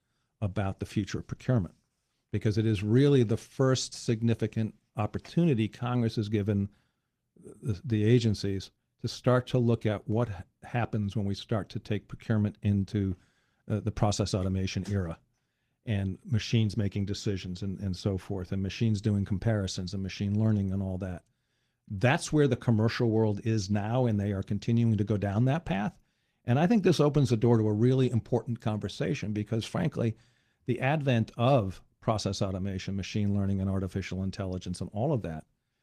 About the future of procurement, because it is really the first significant opportunity Congress has given the agencies to start to look at what happens when we start to take procurement into uh, the process automation era and machines making decisions and, and so forth, and machines doing comparisons and machine learning and all that. That's where the commercial world is now, and they are continuing to go down that path. And I think this opens the door to a really important conversation because frankly, the advent of process automation, machine learning and artificial intelligence and all of that